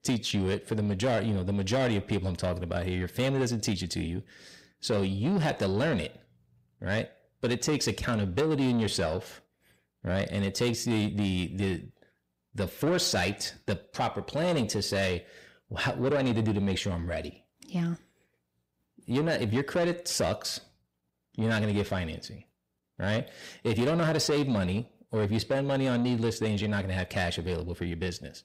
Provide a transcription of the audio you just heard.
teach you it for the majority you know the majority of people I'm talking about here. Your family doesn't teach it to you, so you have to learn it, right But it takes accountability in yourself, right and it takes the the, the, the foresight, the proper planning to say, well, what do I need to do to make sure I'm ready? Yeah you're not if your credit sucks, you're not going to get financing, right? If you don't know how to save money. Or, if you spend money on needless things, you're not going to have cash available for your business.